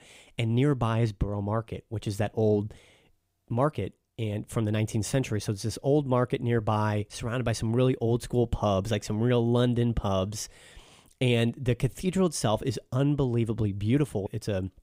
and nearby is Borough Market, which is that old market and from the 19th century. So it's this old market nearby surrounded by some really old-school pubs, like some real London pubs. And the cathedral itself is unbelievably beautiful. It's a